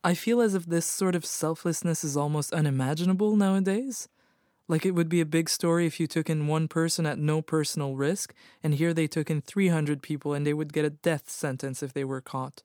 I feel as if this sort of selflessness is almost unimaginable nowadays. Like it would be a big story if you took in one person at no personal risk, and here they took in 300 people and they would get a death sentence if they were caught.